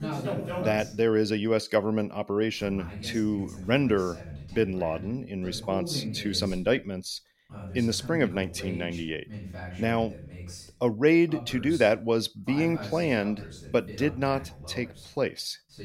that there is a US government operation to render bin Laden in response to some indictments in the spring of 1998. Now, a raid to do that was being planned but did not take place